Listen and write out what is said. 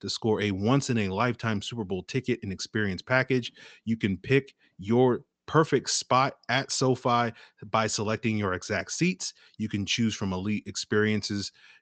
score a once in a lifetime Super Bowl ticket and experience package. You can pick your perfect spot at SoFi by selecting your exact seats. You can choose from elite experiences